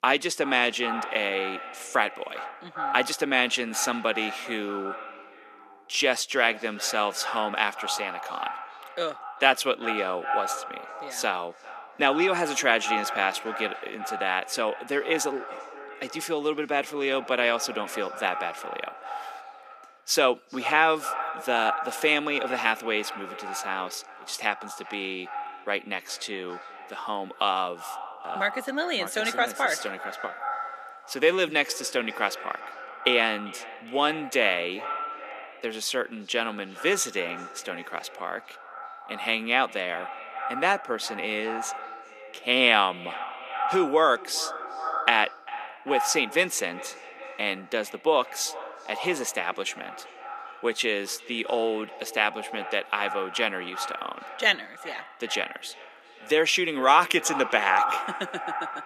I just imagined a frat boy. Mm-hmm. I just imagined somebody who just dragged themselves home after SantaCon. That's what Leo was to me. Yeah. So now Leo has a tragedy in his past. We'll get into that. So there is a. I do feel a little bit bad for Leo, but I also don't feel that bad for Leo. So we have the, the family of the Hathaways moving to this house. It just happens to be right next to the home of uh, Marcus, and Lily Marcus and Lillian, Stony, Stony, Cross and Lillian. Park. Stony Cross Park. So they live next to Stony Cross Park. And one day, there's a certain gentleman visiting Stony Cross Park and hanging out there. And that person is Cam, who works at, with St. Vincent and does the books. At his establishment, which is the old establishment that Ivo Jenner used to own. Jenners, yeah. The Jenners. They're shooting rockets in the back.